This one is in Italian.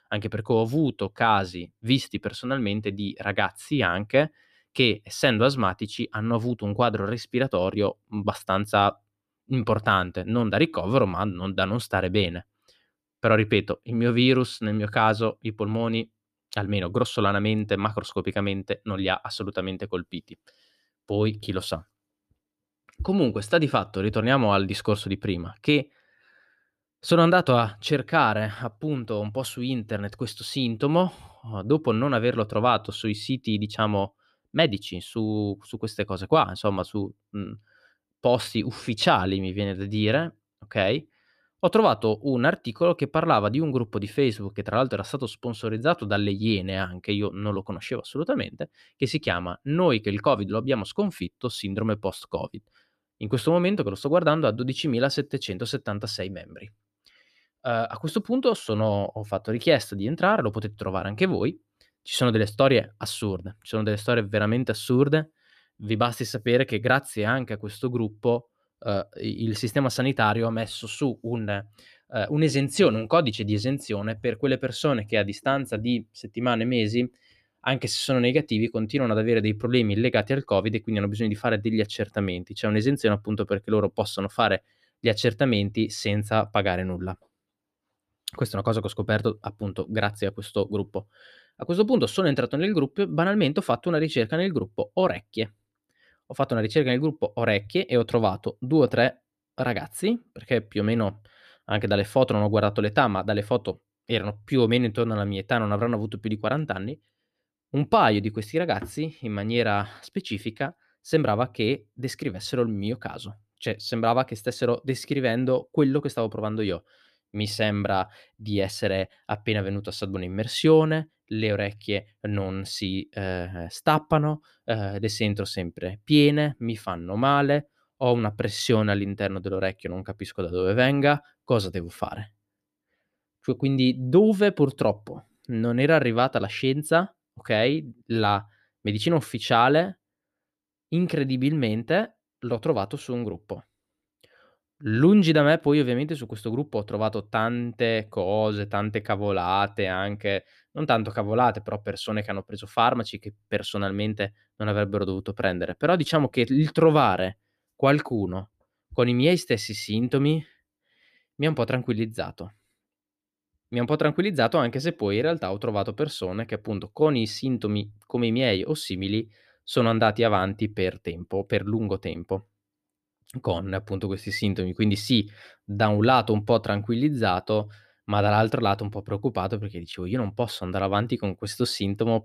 anche perché ho avuto casi visti personalmente di ragazzi anche che essendo asmatici hanno avuto un quadro respiratorio abbastanza importante non da ricovero ma non da non stare bene però ripeto il mio virus nel mio caso i polmoni almeno grossolanamente macroscopicamente non li ha assolutamente colpiti poi chi lo sa comunque sta di fatto ritorniamo al discorso di prima che sono andato a cercare appunto un po' su internet questo sintomo dopo non averlo trovato sui siti diciamo medici su, su queste cose qua, insomma su mh, posti ufficiali mi viene da dire, ok? ho trovato un articolo che parlava di un gruppo di Facebook che tra l'altro era stato sponsorizzato dalle Iene anche, io non lo conoscevo assolutamente, che si chiama Noi che il Covid lo abbiamo sconfitto, sindrome post-Covid. In questo momento che lo sto guardando ha 12.776 membri. Uh, a questo punto sono ho fatto richiesta di entrare, lo potete trovare anche voi, ci sono delle storie assurde, ci sono delle storie veramente assurde. Vi basti sapere che grazie anche a questo gruppo eh, il sistema sanitario ha messo su un, eh, un'esenzione, un codice di esenzione per quelle persone che a distanza di settimane, mesi, anche se sono negativi, continuano ad avere dei problemi legati al covid e quindi hanno bisogno di fare degli accertamenti. C'è cioè un'esenzione appunto perché loro possono fare gli accertamenti senza pagare nulla. Questa è una cosa che ho scoperto appunto grazie a questo gruppo. A questo punto sono entrato nel gruppo e banalmente ho fatto una ricerca nel gruppo orecchie. Ho fatto una ricerca nel gruppo orecchie e ho trovato due o tre ragazzi, perché più o meno anche dalle foto non ho guardato l'età, ma dalle foto erano più o meno intorno alla mia età, non avranno avuto più di 40 anni. Un paio di questi ragazzi in maniera specifica sembrava che descrivessero il mio caso, cioè sembrava che stessero descrivendo quello che stavo provando io. Mi sembra di essere appena venuto a salvo un'immersione, le orecchie non si eh, stappano, eh, le sento sempre piene, mi fanno male, ho una pressione all'interno dell'orecchio, non capisco da dove venga, cosa devo fare? Cioè quindi dove purtroppo non era arrivata la scienza, ok, la medicina ufficiale incredibilmente l'ho trovato su un gruppo. Lungi da me poi ovviamente su questo gruppo ho trovato tante cose, tante cavolate anche, non tanto cavolate però, persone che hanno preso farmaci che personalmente non avrebbero dovuto prendere, però diciamo che il trovare qualcuno con i miei stessi sintomi mi ha un po' tranquillizzato, mi ha un po' tranquillizzato anche se poi in realtà ho trovato persone che appunto con i sintomi come i miei o simili sono andati avanti per tempo, per lungo tempo con appunto questi sintomi quindi sì da un lato un po' tranquillizzato ma dall'altro lato un po' preoccupato perché dicevo io non posso andare avanti con questo sintomo